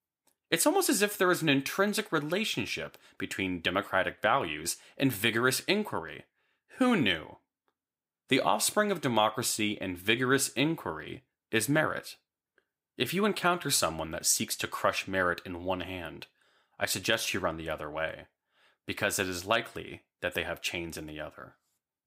It's almost as if there is an intrinsic relationship between democratic values and vigorous inquiry. Who knew? The offspring of democracy and vigorous inquiry is merit. If you encounter someone that seeks to crush merit in one hand, I suggest you run the other way, because it is likely that they have chains in the other.